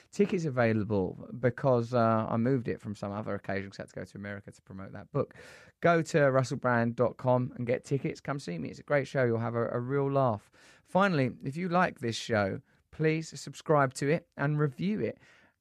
tickets available because uh, I moved it from some other occasion because I had to go to America to promote that book. Go to russellbrand.com and get tickets. Come see me. It's a great show. You'll have a, a real laugh. Finally, if you like this show, please subscribe to it and review it